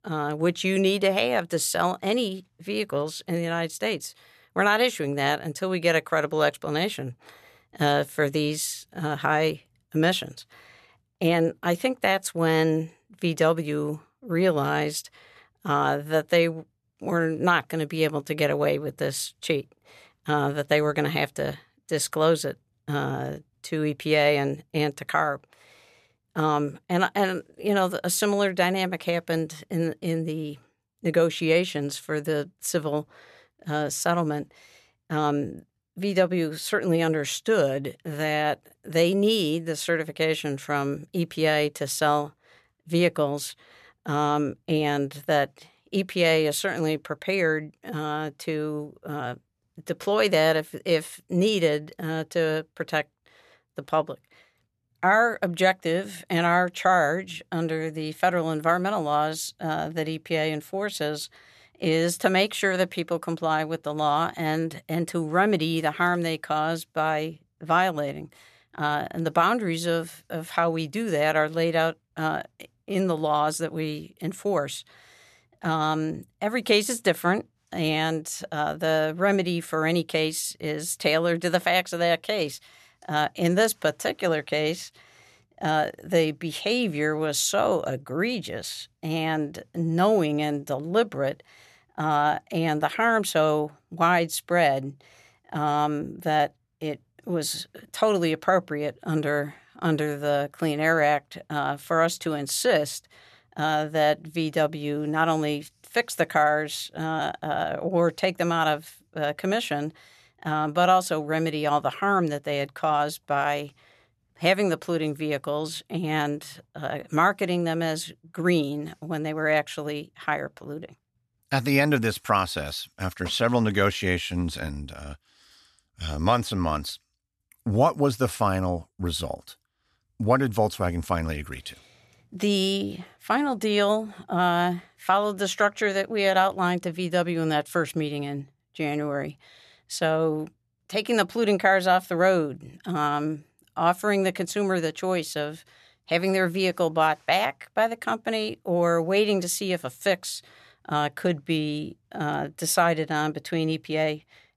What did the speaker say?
which you need to have to sell any vehicles in the united states. we're not issuing that until we get a credible explanation uh, for these uh, high emissions. and i think that's when vw realized uh, that they we not going to be able to get away with this cheat. Uh, that they were going to have to disclose it uh, to EPA and, and to CARB, um, and and you know a similar dynamic happened in in the negotiations for the civil uh, settlement. Um, VW certainly understood that they need the certification from EPA to sell vehicles, um, and that. EPA is certainly prepared uh, to uh, deploy that if, if needed uh, to protect the public. Our objective and our charge under the federal environmental laws uh, that EPA enforces is to make sure that people comply with the law and and to remedy the harm they cause by violating. Uh, and the boundaries of, of how we do that are laid out uh, in the laws that we enforce. Um, every case is different, and uh, the remedy for any case is tailored to the facts of that case. Uh, in this particular case, uh, the behavior was so egregious and knowing and deliberate, uh, and the harm so widespread um, that it was totally appropriate under under the Clean Air Act uh, for us to insist. Uh, that VW not only fix the cars uh, uh, or take them out of uh, commission, uh, but also remedy all the harm that they had caused by having the polluting vehicles and uh, marketing them as green when they were actually higher polluting. At the end of this process, after several negotiations and uh, uh, months and months, what was the final result? What did Volkswagen finally agree to? The final deal uh, followed the structure that we had outlined to VW in that first meeting in January. So, taking the polluting cars off the road, um, offering the consumer the choice of having their vehicle bought back by the company or waiting to see if a fix uh, could be uh, decided on between EPA